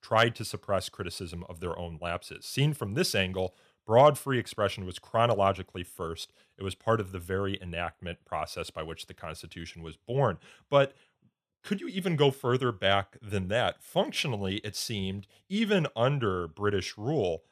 tried to suppress criticism of their own lapses. Seen from this angle, broad free expression was chronologically first. It was part of the very enactment process by which the Constitution was born. But could you even go further back than that? Functionally, it seemed, even under British rule,